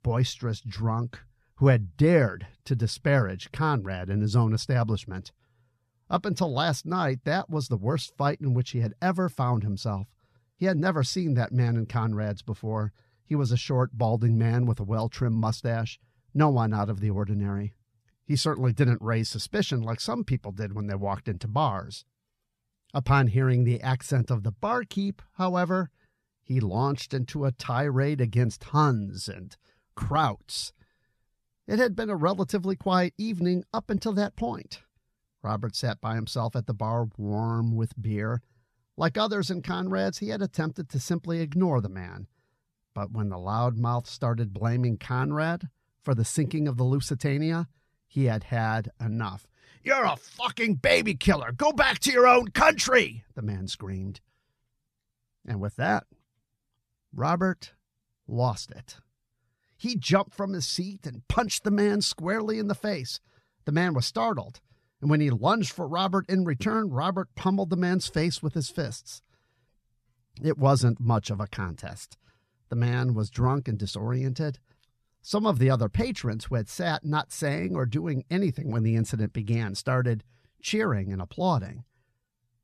Boisterous drunk who had dared to disparage Conrad in his own establishment. Up until last night, that was the worst fight in which he had ever found himself. He had never seen that man in Conrad's before. He was a short, balding man with a well trimmed mustache, no one out of the ordinary. He certainly didn't raise suspicion like some people did when they walked into bars. Upon hearing the accent of the barkeep, however, he launched into a tirade against Huns and krauts. it had been a relatively quiet evening up until that point. robert sat by himself at the bar, warm with beer. like others in conrad's, he had attempted to simply ignore the man. but when the loudmouth started blaming conrad for the sinking of the _lusitania_, he had had enough. "you're a fucking baby killer! go back to your own country!" the man screamed. and with that, robert lost it. He jumped from his seat and punched the man squarely in the face. The man was startled, and when he lunged for Robert in return, Robert pummeled the man's face with his fists. It wasn't much of a contest. The man was drunk and disoriented. Some of the other patrons, who had sat not saying or doing anything when the incident began, started cheering and applauding.